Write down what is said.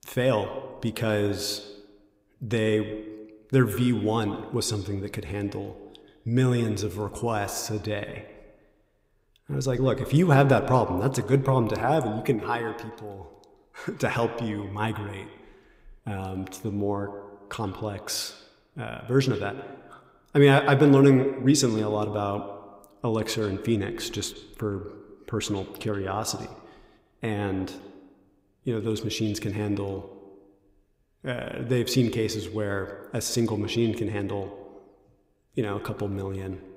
fail because they their V one was something that could handle millions of requests a day. I was like, look, if you have that problem, that's a good problem to have, and you can hire people to help you migrate. Um, to the more complex uh, version of that i mean I, i've been learning recently a lot about elixir and phoenix just for personal curiosity and you know those machines can handle uh, they've seen cases where a single machine can handle you know a couple million